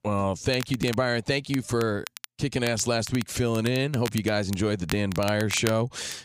Well, thank you Dan Byron. Thank you for Kicking ass last week, filling in. Hope you guys enjoyed the Dan Byers show.